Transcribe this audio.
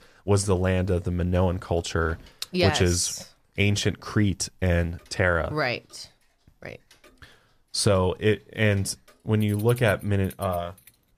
was the land of the Minoan culture, yes. which is. Ancient Crete and Terra. Right, right. So it, and when you look at Min, uh,